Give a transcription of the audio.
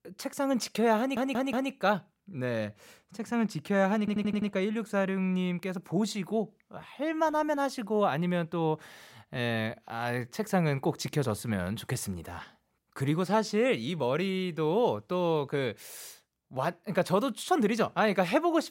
책상은 지켜야 하니까 네 책상은 지켜야 하니까 1646님께서 보시고 할만하면 하시고 아니면 또에아 책상은 꼭지켜줬으면 좋겠습니다 그리고 사실 이 머리도 또그 그니까 저도 추천드리죠. 아, 그러니까 해보고